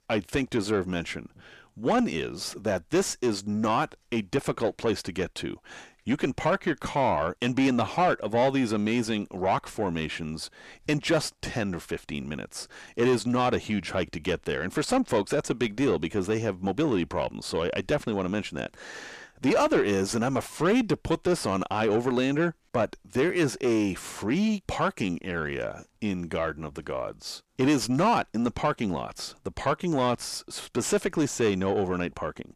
I think deserve mention. One is that this is not a difficult place to get to. You can park your car and be in the heart of all these amazing rock formations in just ten or fifteen minutes. It is not a huge hike to get there, and for some folks, that's a big deal because they have mobility problems. So I, I definitely want to mention that. The other is, and I'm afraid to put this on I Overlander, but there is a free parking area in Garden of the Gods. It is not in the parking lots. The parking lots specifically say no overnight parking,